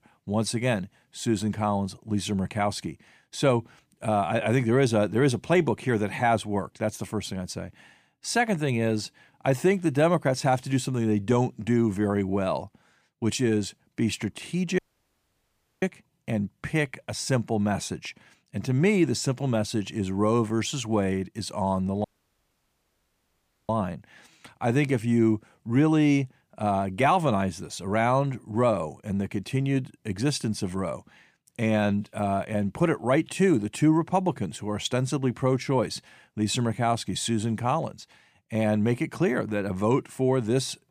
Once again, Susan Collins, Lisa Murkowski. So uh, I, I think there is a there is a playbook here that has worked. That's the first thing I'd say. Second thing is I think the Democrats have to do something they don't do very well, which is be strategic and pick a simple message. And to me, the simple message is Roe versus Wade is on the line. I think if you really uh, galvanize this around Roe and the continued existence of Roe and, uh, and put it right to the two Republicans who are ostensibly pro choice Lisa Murkowski, Susan Collins and make it clear that a vote for this